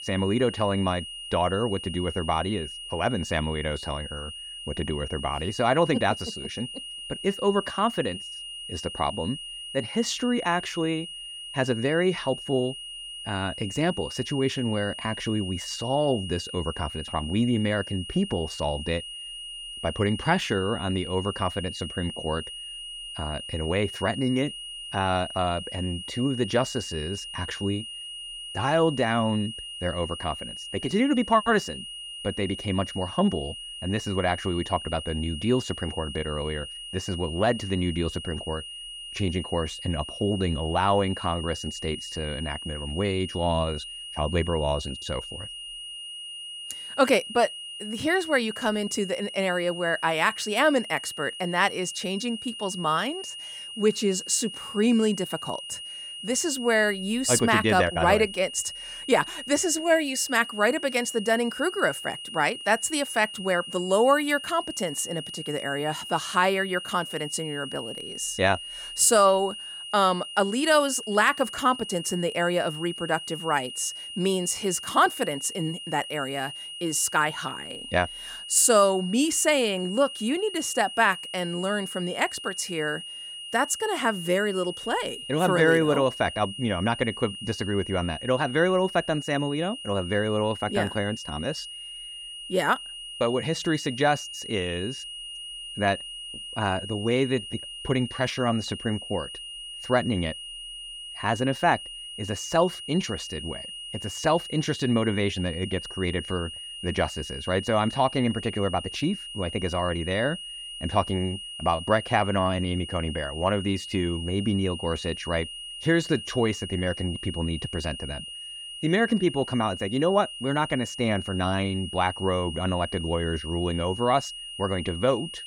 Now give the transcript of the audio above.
Samuelito telling my daughter what to do with her body is 11 Samuelitos telling her what to do with her body. So I don't think that's a solution. But if overconfidence is the problem, then history actually has a very helpful uh, example—a situation where actually we solved this overconfidence problem. We, the American people, solved it by putting pressure on the overconfident Supreme Court uh, in a way, threatening it, uh, uh, and two of the justices actually dialed down their overconfidence. They continue to be partisan, but they became much more humble. And this is what actually we talked about the New Deal Supreme Court a bit earlier. This is what led to the New Deal Supreme Court changing course and upholding, allowing Congress and states to enact minimum wage laws, child labor laws, and so forth. Okay, but here's where you come into the, an area where I actually am an expert, and that is changing people's minds, which is supremely difficult. This is where you like smack you up there, right way. against. Yeah, this is where you smack right up against the Dunning Kruger effect, right? That's the effect where the lower your competence in a particular area, the higher your confidence in your abilities. Yeah. So um, Alito's lack of competence in the area of reproductive rights means his confidence in that area is sky high. Yeah. So me saying, look, you need to step back and learn from the experts here that's going to have very little play. It'll have very Alito. little effect. I you know, I'm not going to disagree with you on that. It'll have very little effect on Sam Alito. It'll have very little effect yeah. on Clarence Thomas. Yeah. But what history suggests is that uh, the way that the putting pressure on the Supreme Court, threatening it has an effect is a self-interested way. It's a self-interested motivation that it gets created for the justices, right? So I'm talking in particular about the chief, who I think is already there i'm talking about brett kavanaugh and amy coney barrett one of these two maybe neil gorsuch right here's the choice that the american people need to present to them the american people come out and say you know what we're not going to stand for nine black-robed unelected lawyers ruling over us we're going to vote